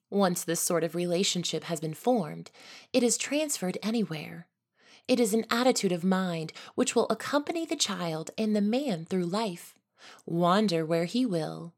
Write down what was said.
Once this sort of relationship has been formed, it is transferred anywhere. It is an attitude of mind which will accompany the child and the man through life. Wander where he will,